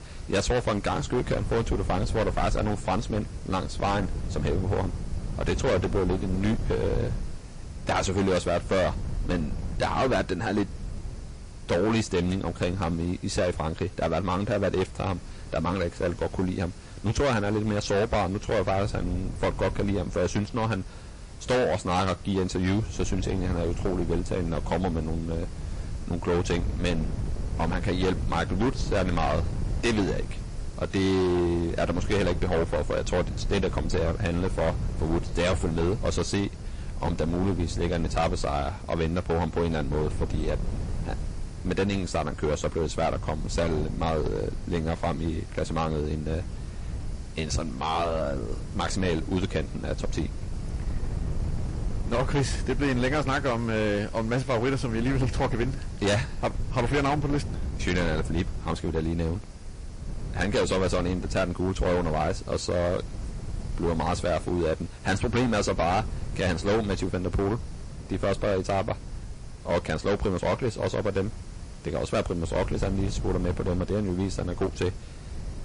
Jeg tror for en gang skyld kan han få en tour de France, hvor der faktisk er nogle franskmænd langs vejen som hæver på ham. Og det tror jeg, det blev lidt en ny. Øh... Der har selvfølgelig også været før, men der har jo været den her lidt dårlig stemning omkring ham, især i Frankrig. Der har været mange, der har været efter ham. Der er mange, der ikke særlig godt kunne lide ham. Nu tror jeg, han er lidt mere sårbar. Nu tror jeg faktisk, at folk godt kan lide ham. For jeg synes, når han står og snakker og giver interview, så synes jeg egentlig, at han er utrolig veltagende og kommer med nogle, øh, nogle, kloge ting. Men om han kan hjælpe Michael Wood særlig meget, det ved jeg ikke. Og det er der måske heller ikke behov for. For jeg tror, at det, der kommer til at handle for, for Woods, det er at følge med og så se om der muligvis ligger en etappesejr og venter på ham på en eller anden måde, fordi at med den ene start, han kører, så blev det svært at komme selv meget længere frem i klassemandet end, uh, end sådan meget maksimal udkanten af top 10. Nå Chris, det bliver en længere snak om, uh, om en masse favoritter, som vi alligevel ikke tror kan vinde. Ja. Har, har du flere navne på listen? Julian eller Philippe, ham skal vi da lige nævne. Han kan jo så være sådan en, der tager den gule trøje undervejs, og så bliver det meget svært at få ud af den. Hans problem er så bare, kan han slå Matthew van der Poel de første par etaper, og kan han slå Primoz Roglic også op af dem? Det kan også være Primus Roglic, han lige spurgte med på dem, og det har han jo vist, at han er god til.